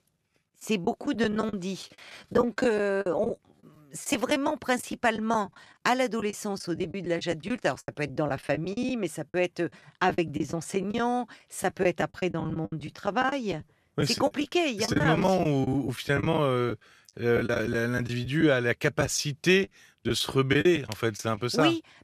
C'est beaucoup de non dits Donc, euh, on c'est vraiment principalement à l'adolescence, au début de l'âge adulte. Alors ça peut être dans la famille, mais ça peut être avec des enseignants, ça peut être après dans le monde du travail. Oui, c'est, c'est compliqué, il y en a... C'est le moment où, où finalement euh, euh, la, la, l'individu a la capacité de se rebeller, en fait. C'est un peu ça. Oui,